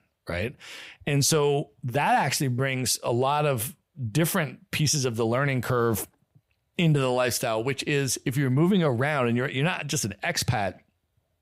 right? And so that actually brings a lot of different pieces of the learning curve into the lifestyle which is if you're moving around and you're you're not just an expat